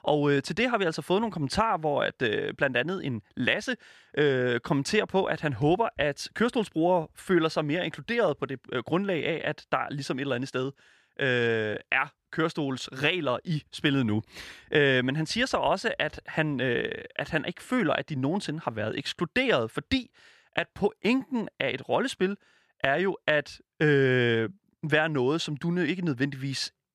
Og øh, til det har vi altså fået nogle kommentarer, hvor at, øh, blandt andet en Lasse øh, kommenterer på, at han håber, at kørestolsbrugere føler sig mere inkluderet på det øh, grundlag af, at der ligesom et eller andet sted øh, er kørestolsregler i spillet nu. Øh, men han siger så også, at han, øh, at han ikke føler, at de nogensinde har været ekskluderet, fordi at pointen af et rollespil er jo at øh, være noget, som du ikke nødvendigvis